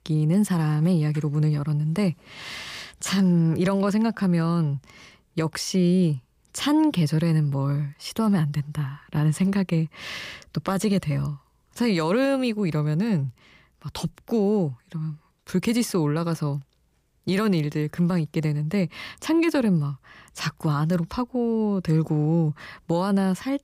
사람의 이야기로 문을 열었는데 참 이런 거 생각하면 역시 찬 계절에는 뭘 시도하면 안 된다라는 생각에 또 빠지게 돼요. 사실 여름이고 이러면은 막 덥고 이러면 불쾌지수 올라가서 이런 일들 금방 있게 되는데 찬계절엔막 자꾸 안으로 파고들고 뭐하나